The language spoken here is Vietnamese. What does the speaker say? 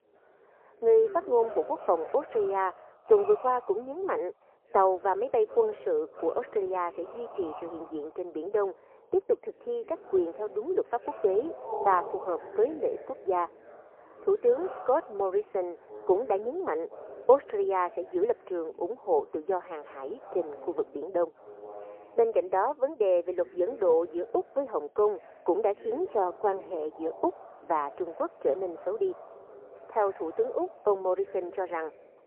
Người phát ngôn Bộ Quốc phòng Australia tuần vừa qua cũng nhấn mạnh tàu và máy bay quân sự của Australia sẽ duy trì sự hiện diện trên Biển Đông, tiếp tục thực thi các quyền theo đúng luật pháp quốc tế và phù hợp với lợi ích quốc gia Thủ tướng Scott Morrison cũng đã nhấn mạnh Australia sẽ giữ lập trường ủng hộ tự do hàng hải trên khu vực Biển Đông. Bên cạnh đó, vấn đề về luật dẫn độ giữa Úc với Hồng Kông cũng đã khiến cho quan hệ giữa Úc và Trung Quốc trở nên xấu đi. Theo Thủ tướng Úc, ông Morrison cho rằng,